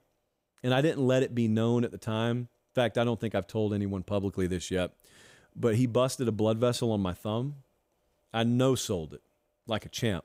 and I didn't let it be known at the time fact i don't think i've told anyone publicly this yet but he busted a blood vessel on my thumb i no sold it like a champ